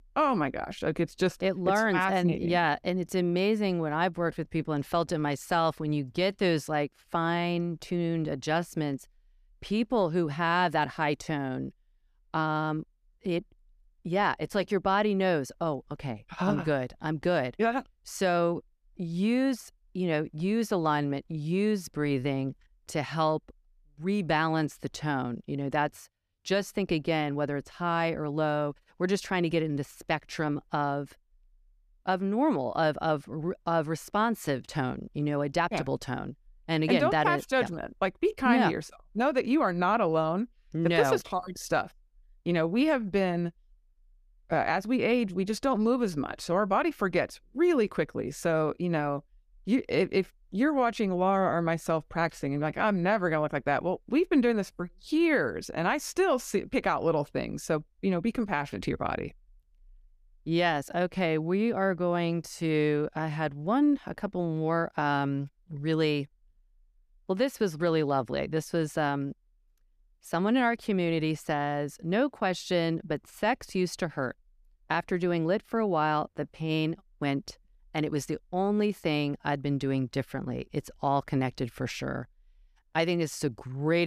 Oh my gosh. Like it's just it learns and yeah. And it's amazing when I've worked with people and felt it myself when you get those like fine tuned adjustments, people who have that high tone, um, it yeah, it's like your body knows, Oh, okay, I'm good. I'm good. Yeah. So use, you know, use alignment, use breathing to help rebalance the tone. You know, that's just think again whether it's high or low we're just trying to get it in the spectrum of of normal of of of responsive tone you know adaptable yeah. tone and again and don't that pass is judgment yeah. like be kind yeah. to yourself know that you are not alone that no. this is hard stuff you know we have been uh, as we age we just don't move as much so our body forgets really quickly so you know you if, if you're watching laura or myself practicing and be like i'm never gonna look like that well we've been doing this for years and i still see, pick out little things so you know be compassionate to your body yes okay we are going to i had one a couple more um really well this was really lovely this was um someone in our community says no question but sex used to hurt after doing lit for a while the pain went and it was the only thing I'd been doing differently. It's all connected for sure. I think this is a